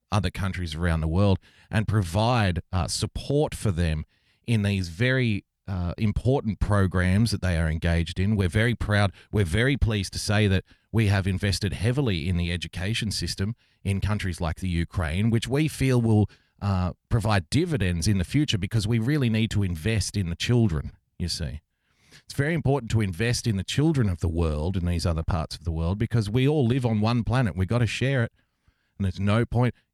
Other countries around the world and provide uh, support for them in these very uh, important programs that they are engaged in. We're very proud, we're very pleased to say that we have invested heavily in the education system in countries like the Ukraine, which we feel will uh, provide dividends in the future because we really need to invest in the children. You see, it's very important to invest in the children of the world in these other parts of the world because we all live on one planet, we've got to share it. And there's no point,